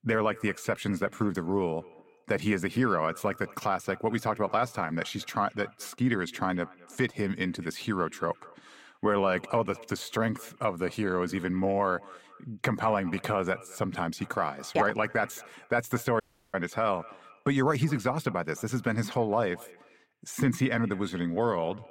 they're like the exceptions that prove the rule that he is a hero it's like the classic what we talked about last time that she's trying that skeeter is trying to fit him into this hero trope where like oh the, the strength of the hero is even more compelling because that sometimes he cries yeah. right like that's that's the story trying to tell but you're right, he's exhausted by this. This has been his whole life since he entered the Wizarding World,